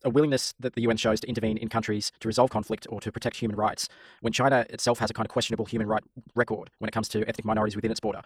a willingness that the UN shows to intervene in countries to resolve conflict or to protect human rights when China itself has a kind of questionable human right record when it comes to ethnic minorities within its border.